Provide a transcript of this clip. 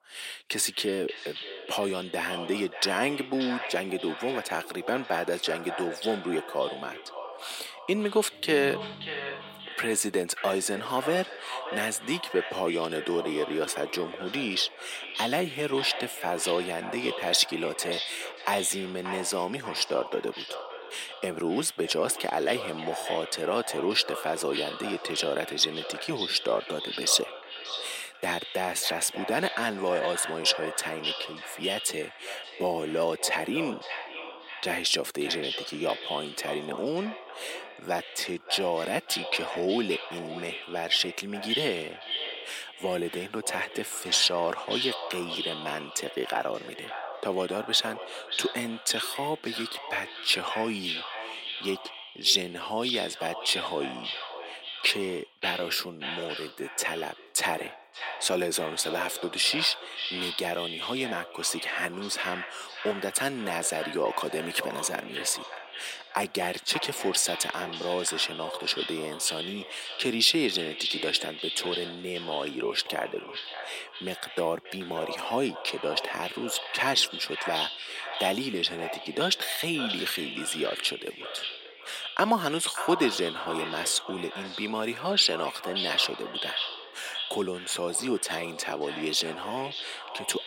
کسی که پایان دهنده جنگ بود جنگ دوم و تقریبا بعد از جنگ دوم روی کار اومد این می گفت که پرزیدنت آیزنهاور نزدیک به پایان دوره ریاست جمهوریش علیه رشد فزاینده تشکیلات عظیم نظامی هشدار داده بود امروز به جاست که علیه مخاطرات رشد فزاینده تجارت ژنتیکی هشدار داده بشه در دسترس بودن انواع آزمایش های تعیین کیفیت بالاترین جهش یافته ژنتیکی یا پایین ترین اون و تجارتی که حول این محور شکل میگیره والدین رو تحت فشارهای غیر منطقی قرار میده تا وادار بشن تو انتخاب یک بچه هایی یک جنهایی از بچه هایی که براشون مورد طلب تره سال 1976 نگرانی های مکوسیک هنوز هم عمدتا نظری و آکادمیک به نظر می رسید اگرچه که فرصت امراض شناخته شده انسانی که ریشه ژنتیکی داشتن به طور نمایی رشد کرده بود مقدار بیماری هایی که داشت هر روز کشف می شد و دلیل ژنتیکی داشت خیلی خیلی زیاد شده بود اما هنوز خود ژنهای مسئول این بیماری ها شناخته نشده بودند. کلونسازی و تعیین توالی جنها که تو